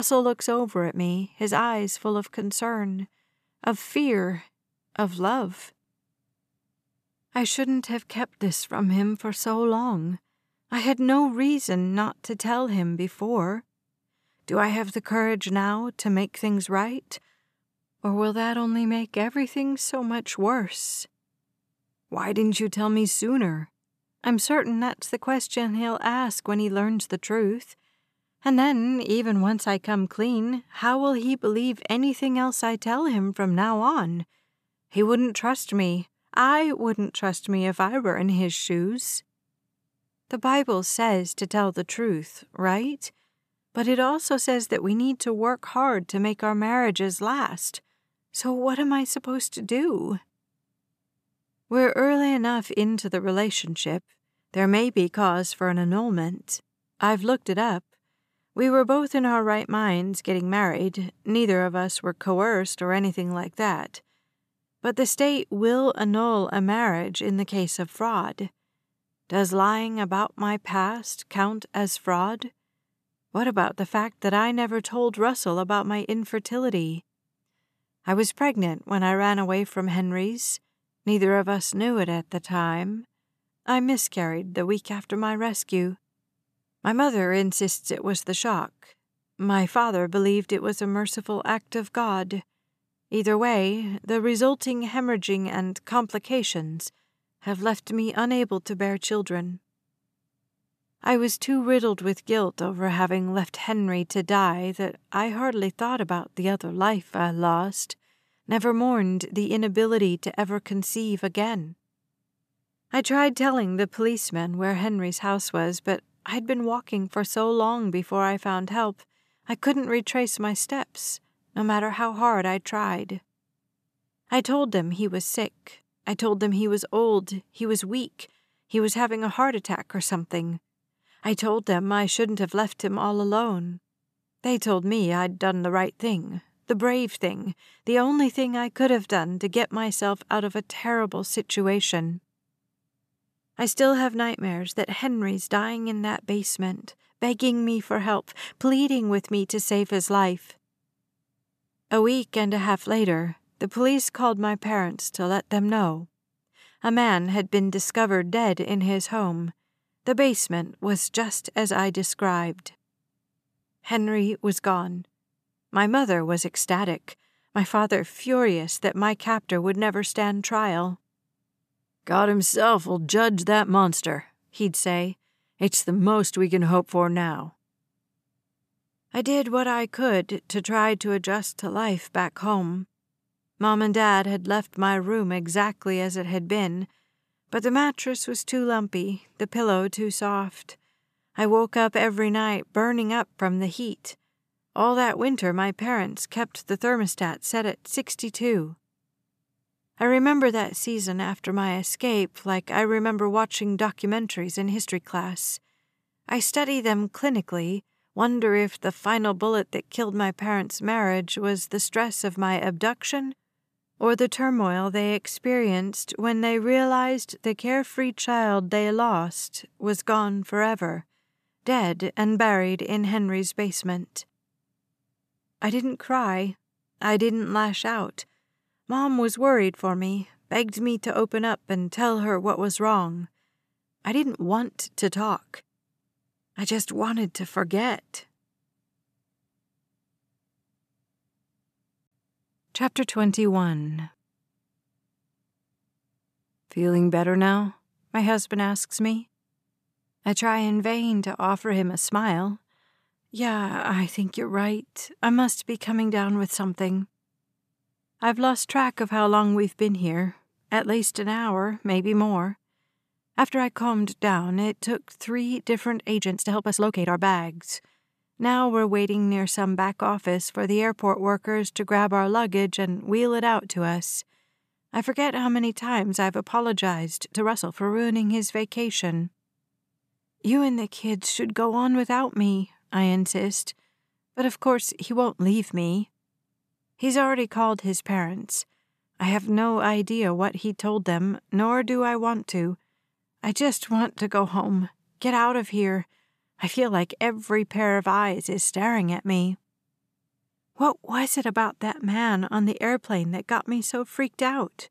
looks over at me, his eyes full of concern, of fear, of love. I shouldn't have kept this from him for so long. I had no reason not to tell him before. Do I have the courage now to make things right? Or will that only make everything so much worse? Why didn't you tell me sooner? I'm certain that's the question he'll ask when he learns the truth. And then, even once I come clean, how will he believe anything else I tell him from now on? He wouldn't trust me. I wouldn't trust me if I were in his shoes. The Bible says to tell the truth, right? But it also says that we need to work hard to make our marriages last. So what am I supposed to do? We're early enough into the relationship. There may be cause for an annulment. I've looked it up. We were both in our right minds getting married; neither of us were coerced or anything like that; but the State will annul a marriage in the case of fraud. Does lying about my past count as fraud? What about the fact that I never told Russell about my infertility? I was pregnant when I ran away from Henry's; neither of us knew it at the time; I miscarried the week after my rescue. My mother insists it was the shock. My father believed it was a merciful act of God. Either way, the resulting hemorrhaging and complications have left me unable to bear children. I was too riddled with guilt over having left Henry to die that I hardly thought about the other life I lost, never mourned the inability to ever conceive again. I tried telling the policeman where Henry's house was, but I'd been walking for so long before I found help, I couldn't retrace my steps, no matter how hard I tried. I told them he was sick. I told them he was old. He was weak. He was having a heart attack or something. I told them I shouldn't have left him all alone. They told me I'd done the right thing, the brave thing, the only thing I could have done to get myself out of a terrible situation. I still have nightmares that Henry's dying in that basement, begging me for help, pleading with me to save his life. A week and a half later, the police called my parents to let them know. A man had been discovered dead in his home. The basement was just as I described. Henry was gone. My mother was ecstatic. My father, furious that my captor would never stand trial. "God Himself will judge that monster," he'd say; "it's the most we can hope for now." I did what I could to try to adjust to life back home. Mom and Dad had left my room exactly as it had been, but the mattress was too lumpy, the pillow too soft; I woke up every night burning up from the heat; all that winter my parents kept the thermostat set at sixty two. I remember that season after my escape like I remember watching documentaries in history class. I study them clinically, wonder if the final bullet that killed my parents' marriage was the stress of my abduction or the turmoil they experienced when they realized the carefree child they lost was gone forever, dead and buried in Henry's basement. I didn't cry. I didn't lash out. Mom was worried for me, begged me to open up and tell her what was wrong. I didn't want to talk. I just wanted to forget. Chapter 21 Feeling better now? My husband asks me. I try in vain to offer him a smile. Yeah, I think you're right. I must be coming down with something. I've lost track of how long we've been here, at least an hour, maybe more. After I calmed down, it took three different agents to help us locate our bags. Now we're waiting near some back office for the airport workers to grab our luggage and wheel it out to us. I forget how many times I've apologized to Russell for ruining his vacation. You and the kids should go on without me, I insist. But of course, he won't leave me. He's already called his parents. I have no idea what he told them, nor do I want to. I just want to go home, get out of here. I feel like every pair of eyes is staring at me. What was it about that man on the airplane that got me so freaked out?